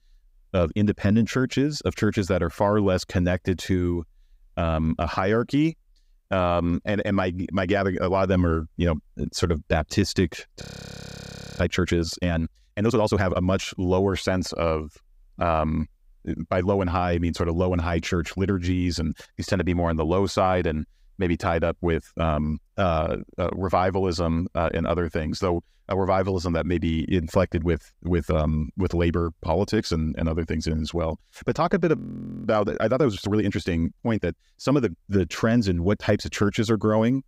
of independent churches, of churches that are far less connected to, um a hierarchy um and and my my gathering a lot of them are you know sort of baptistic type churches and and those would also have a much lower sense of um by low and high i mean sort of low and high church liturgies and these tend to be more on the low side and Maybe tied up with um, uh, uh, revivalism uh, and other things, though so a revivalism that may be inflected with with um, with labor politics and, and other things in as well. But talk a bit about. I thought that was just a really interesting point that some of the, the trends and what types of churches are growing,